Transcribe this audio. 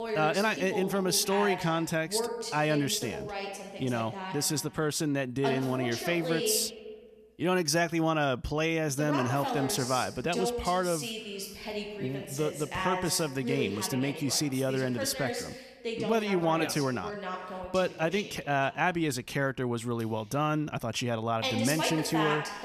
uh, and I and from a story context I understand you know this is the person that did in one of your favorites you don't exactly want to play as them and help them survive but that was part of the the purpose of the game was to make you see the other end of the spectrum whether you wanted yeah. to or not but I think uh, Abby as a character was really well done I thought she had a lot of dimension to her